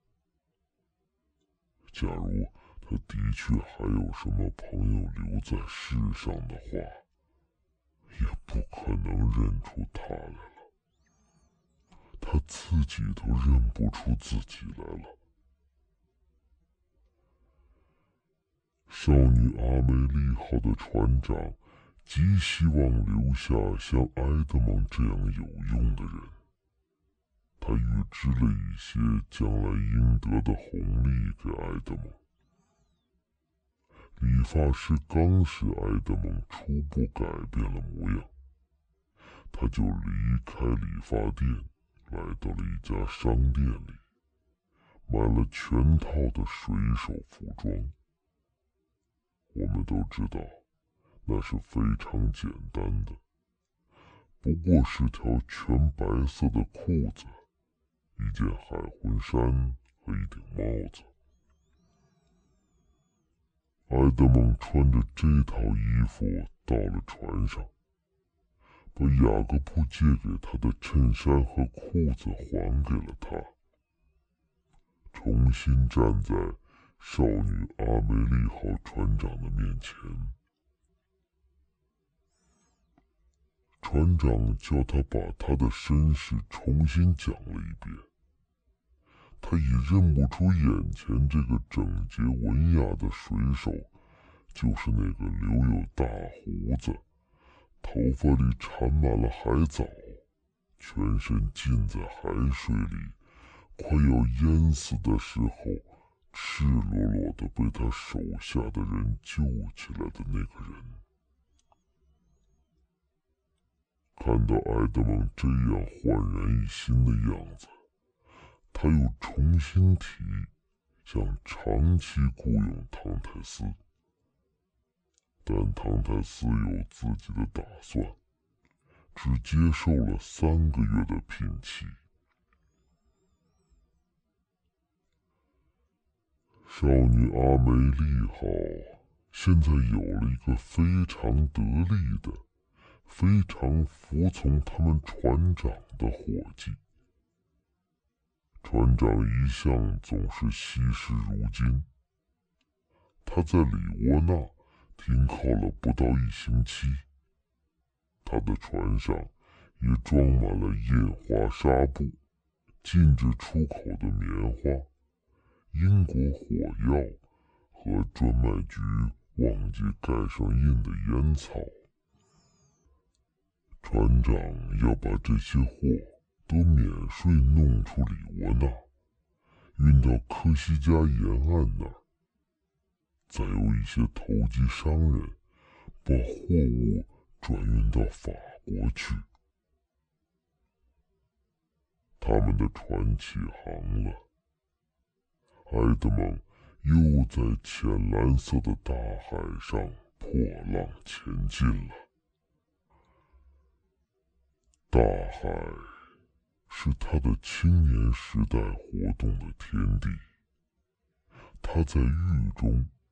，假如他的确还有什么朋友留在世上的话，也不可能认出他来了。他自己都认不出自己来了。少女阿梅利号的船长极希望留下像埃德蒙这样有用的人。他预支了一些将来应得的红利给埃德蒙。理发师刚使埃德蒙初步改变了模样，他就离开理发店，来到了一家商店里，买了全套的水手服装。我们都知道那是非常简单的，不过是条全白色的裤子、一件海魂衫和一顶帽子。埃德蒙穿着这套衣服到了船上，把雅各布借给他的衬衫和裤子还给了他。重新站在少女阿梅利号船长的面前，船长叫他把他的身世重新讲了一遍。他已认不出眼前这个整洁文雅的水手，就是那个留有大胡子、头发里缠满了海藻、全身浸在海水里、快要淹死的时候，赤裸裸的被他手下的人救起来的那个人。看到埃德蒙这样焕然一新的样子，他又重新提议想长期雇佣唐泰斯。但唐泰斯有自己的打算，只接受了三个月的聘期。少女阿梅利号现在有了一个非常得力的、非常服从他们船长的伙计。船长一向总是惜时如金，他在里窝那停靠了不到一星期，他的船上也装满了印花纱布、禁止出口的棉花、英国火药和专卖局忘记盖上印的烟草。船长要把这些货都免税弄出里沃纳，运到科西嘉沿岸那儿，再由一些投机商人把货物转运到法国去。他们的船起航了，埃德蒙又在浅蓝色的大海上破浪前进了。大海是他的青年时代活动的天地，他在狱中